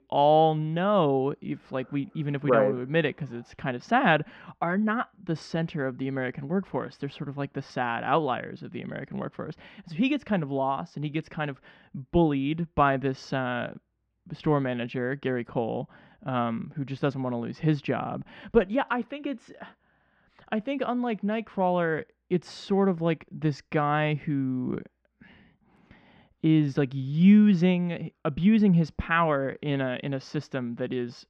all know if like we even if we right. don't want to admit it because it's kind of sad are not the center of the american workforce they're sort of like the sad outliers of the american workforce and so he gets kind of lost and he gets kind of bullied by this uh, store manager gary cole um, who just doesn't want to lose his job but yeah i think it's i think unlike nightcrawler it's sort of like this guy who is like using abusing his power in a in a system that is